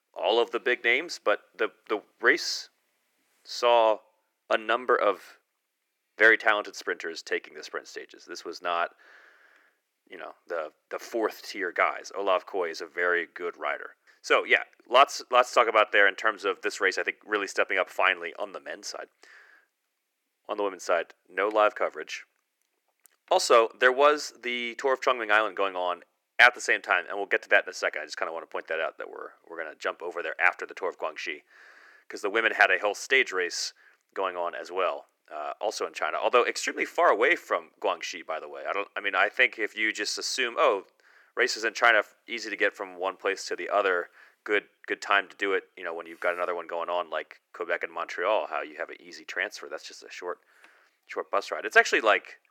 all of the big names, but the, the race saw a number of very talented sprinters taking the sprint stages. This was not you know, the, the fourth tier guys. Olaf Koi is a very good rider. So yeah, lots lots to talk about there in terms of this race. I think really stepping up finally on the men's side. On the women's side, no live coverage. Also, there was the Tour of Chongming Island going on at the same time, and we'll get to that in a second. I just kind of want to point that out that we're, we're gonna jump over there after the Tour of Guangxi, because the women had a whole stage race going on as well, uh, also in China, although extremely far away from Guangxi, by the way. I don't. I mean, I think if you just assume, oh. Races in China easy to get from one place to the other. Good, good time to do it. You know when you've got another one going on, like Quebec and Montreal. How you have an easy transfer. That's just a short, short bus ride. It's actually like